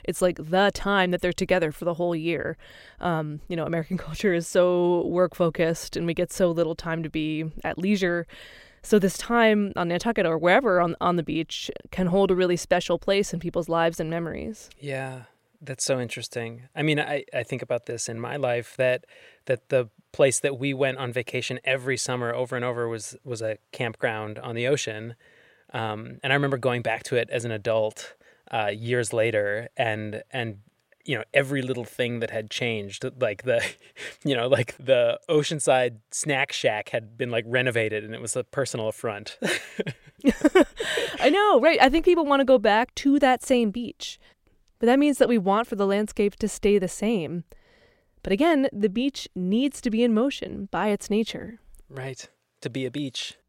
it's like the time that they're together for the whole year. Um, you know, American culture is so work focused, and we get so little time to be at leisure. So this time on Nantucket or wherever on on the beach can hold a really special place in people's lives and memories. Yeah. That's so interesting. I mean, I, I think about this in my life that that the place that we went on vacation every summer over and over was was a campground on the ocean. Um, and I remember going back to it as an adult uh, years later and and you know, every little thing that had changed, like the you know, like the oceanside snack shack had been like renovated, and it was a personal affront. I know, right? I think people want to go back to that same beach. But that means that we want for the landscape to stay the same, but again, the beach needs to be in motion by its nature. Right. To be a beach.